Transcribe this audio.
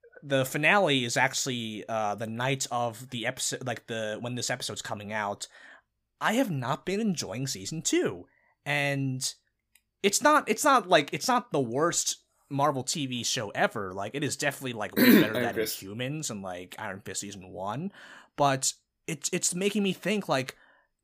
The finale is actually uh, the night of the episode, like the when this episode's coming out. I have not been enjoying season two, and it's not. It's not like it's not the worst Marvel TV show ever. Like it is definitely like way better than is Humans and like Iron Fist season one, but. It's, it's making me think like